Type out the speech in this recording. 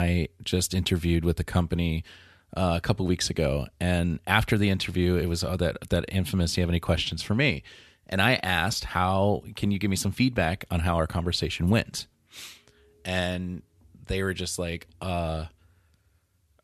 I just interviewed with a company uh, a couple of weeks ago, and after the interview, it was oh, that that infamous "Do you have any questions for me?" and I asked, "How can you give me some feedback on how our conversation went?" and they were just like, "Uh."